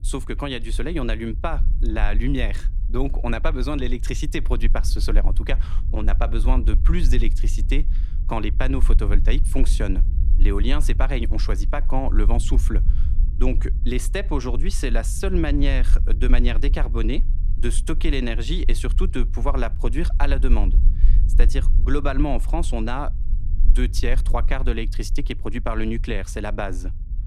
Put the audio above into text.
Sauf que quand il y a du soleil, on n'allume pas la lumière. Donc, on n'a pas besoin de l'électricité produite par ce solaire. En tout cas, on n'a pas besoin de plus d'électricité quand les panneaux photovoltaïques fonctionnent. L'éolien, c'est pareil. On choisit pas quand le vent souffle. Donc, les steppes aujourd'hui, c'est la seule manière, de manière décarbonée, de stocker l'énergie et surtout de pouvoir la produire à la demande. C'est-à-dire, globalement en France, on a deux tiers, trois quarts de l'électricité qui est produite par le nucléaire. C'est la base.